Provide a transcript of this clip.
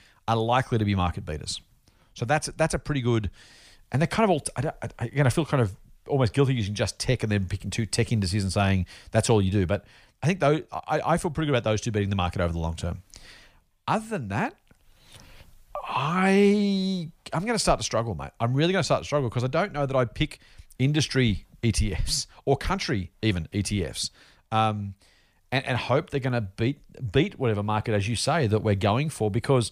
are likely to be market beaters. So that's that's a pretty good, and they're kind of all I don't, I, again. I feel kind of almost guilty using just tech and then picking two tech indices and saying that's all you do. But I think though I, I feel pretty good about those two beating the market over the long term. Other than that, I I'm going to start to struggle, mate. I'm really going to start to struggle because I don't know that I pick industry. ETFs or country even ETFs. Um, and, and hope they're gonna beat beat whatever market, as you say, that we're going for. Because